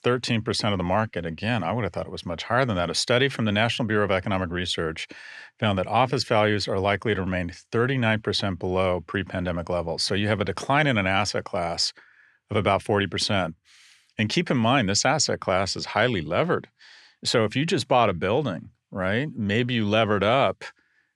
13% of the market. Again, I would have thought it was much higher than that. A study from the National Bureau of Economic Research found that office values are likely to remain 39% below pre pandemic levels. So you have a decline in an asset class of about 40%. And keep in mind, this asset class is highly levered. So if you just bought a building, right, maybe you levered up,